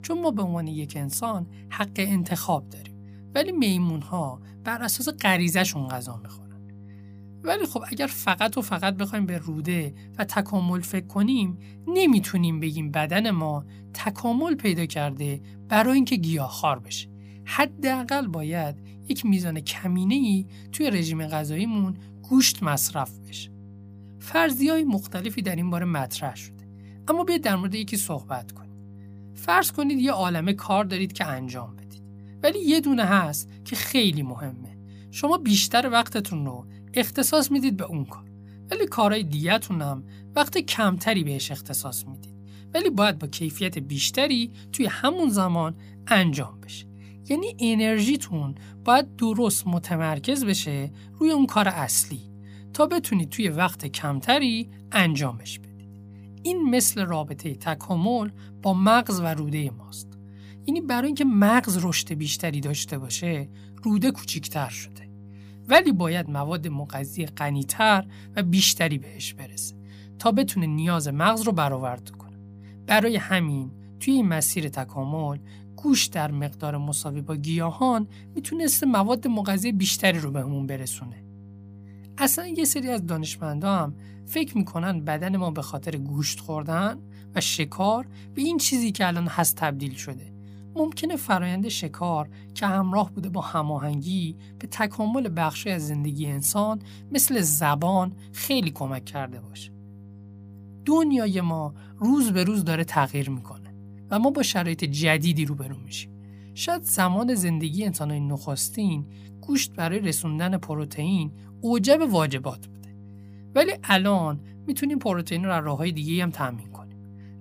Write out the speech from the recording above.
چون ما به عنوان یک انسان حق انتخاب داریم ولی میمونها بر اساس غریزهشون غذا میخورن ولی خب اگر فقط و فقط بخوایم به روده و تکامل فکر کنیم نمیتونیم بگیم بدن ما تکامل پیدا کرده برای اینکه گیاه خار بشه حداقل باید یک میزان کمینه ای توی رژیم غذاییمون گوشت مصرف بشه فرضی های مختلفی در این باره مطرح شده اما باید در مورد یکی صحبت کنیم فرض کنید یه عالمه کار دارید که انجام بدید ولی یه دونه هست که خیلی مهمه شما بیشتر وقتتون رو اختصاص میدید به اون کار ولی کارهای دیگه‌تون هم وقت کمتری بهش اختصاص میدید ولی باید با کیفیت بیشتری توی همون زمان انجام بشه یعنی انرژیتون باید درست متمرکز بشه روی اون کار اصلی تا بتونید توی وقت کمتری انجامش بدید این مثل رابطه تکامل با مغز و روده ماست یعنی برای اینکه مغز رشد بیشتری داشته باشه روده کوچیکتر شده ولی باید مواد مغذی غنیتر و بیشتری بهش برسه تا بتونه نیاز مغز رو برآورد کنه برای همین توی این مسیر تکامل گوش در مقدار مساوی با گیاهان میتونست مواد مغذی بیشتری رو بهمون همون برسونه اصلا یه سری از دانشمندا هم فکر میکنن بدن ما به خاطر گوشت خوردن و شکار به این چیزی که الان هست تبدیل شده ممکنه فرایند شکار که همراه بوده با هماهنگی به تکامل بخشی از زندگی انسان مثل زبان خیلی کمک کرده باشه. دنیای ما روز به روز داره تغییر میکنه و ما با شرایط جدیدی روبرو میشیم. شاید زمان زندگی انسانهای های نخستین گوشت برای رسوندن پروتئین اوجب واجبات بوده. ولی الان میتونیم پروتئین رو از راههای های دیگه هم تامین کنیم.